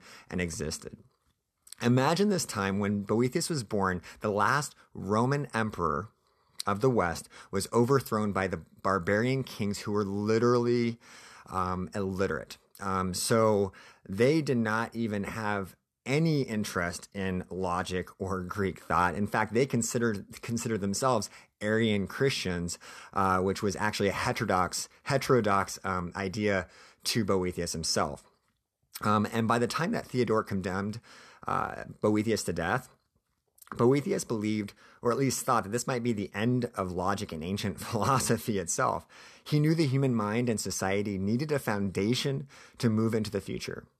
and existed. Imagine this time when Boethius was born, the last Roman emperor of the West was overthrown by the barbarian kings who were literally um, illiterate. Um, so they did not even have any interest in logic or greek thought in fact they considered, considered themselves arian christians uh, which was actually a heterodox, heterodox um, idea to boethius himself um, and by the time that theodore condemned uh, boethius to death boethius believed or at least thought that this might be the end of logic and ancient philosophy itself he knew the human mind and society needed a foundation to move into the future